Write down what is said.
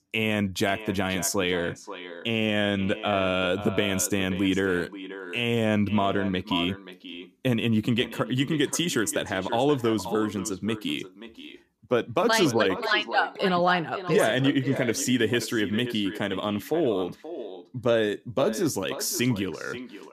and Jack the Giant Slayer and uh the bandstand leader and modern Mickey, and and you can get you can get T shirts that have all of those versions of Mickey, but Bugs lined, is like, like lined up in a lineup. Basically. Yeah, and you, you can kind of see the history of Mickey kind of unfold. But Bugs is like singular.